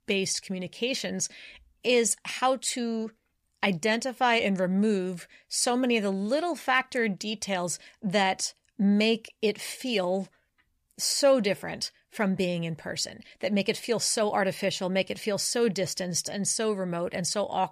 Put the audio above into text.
communications is how to. Identify and remove so many of the little factor details that make it feel so different from being in person, that make it feel so artificial, make it feel so distanced and so remote and so